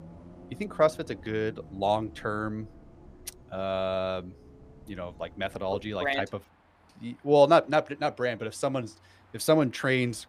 you think CrossFit's a good long-term, um, uh, you know, like methodology, like brand. type of, well, not, not, not brand, but if someone's, if someone trains